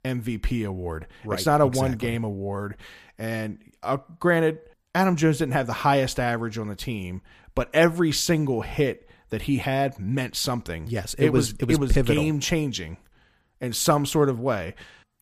MVP award. Right, it's not a exactly. one game award, and uh, granted, Adam Jones didn't have the highest average on the team, but every single hit that he had meant something. Yes, it, it was it was, it was, it was game changing, in some sort of way.